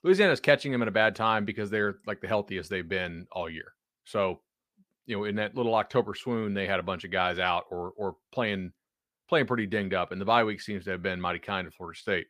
Louisiana's catching them at a bad time because they're like the healthiest they've been all year. So, you know, in that little October swoon, they had a bunch of guys out or or playing Playing pretty dinged up, and the bye week seems to have been mighty kind to of Florida State.